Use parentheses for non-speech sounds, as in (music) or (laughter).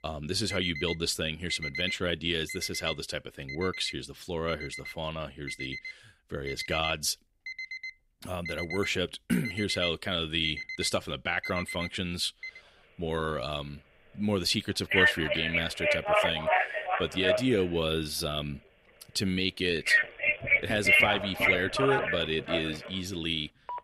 Um, this is how you build this thing. Here's some adventure ideas. This is how this type of thing works. Here's the flora. Here's the fauna. Here's the various gods um, that are worshipped. (clears throat) here's how kind of the, the stuff in the background functions. More um, of more the secrets, of course, for your game master type of thing. But the idea was um, to make it, it has a 5e flair to it, but it is easily